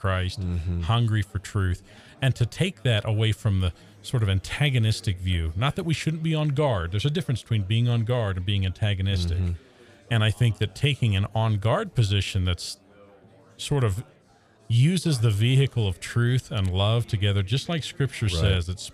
mm-hmm. hungry for truth. And to take that away from the Sort of antagonistic view, not that we shouldn't be on guard. There's a difference between being on guard and being antagonistic. Mm -hmm. And I think that taking an on guard position that's sort of uses the vehicle of truth and love together, just like scripture says, that